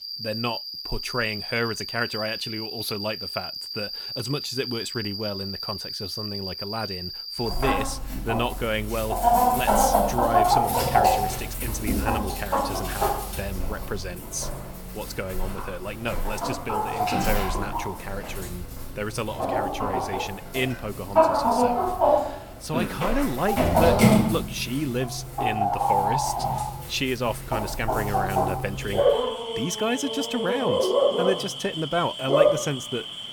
They're not portraying her as a character. I actually also like the fact that, as much as it works really well in the context of something like Aladdin, for this, they're not going, well, let's drive some of her characteristics into these animal characters and have them represent what's going on with her. Like, no, let's just build it into her as an actual character. And there is a lot of characterization in Pocahontas herself. So hmm. I kind of like that. Look, she lives in the forest, she is off kind of scampering around, and adventuring these guys are just around and they're just titting about i like the sense that